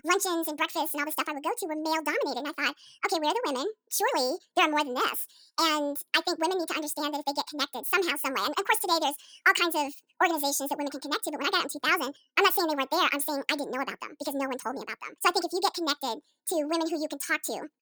Luncheons and breakfasts and all the stuff I would go to were male dominated. And I thought, okay, where are the women? Surely there are more than this. And I think women need to understand that if they get connected somehow, some way, and of course, today there's all kinds of organizations that women can connect to. But when I got out in 2000, I'm not saying they weren't there. I'm saying I didn't know about them because no one told me about them. So I think if you get connected, to women who you can talk to